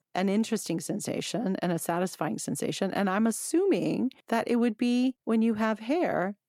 an interesting sensation and a satisfying sensation. And I'm assuming that it would be when you have hair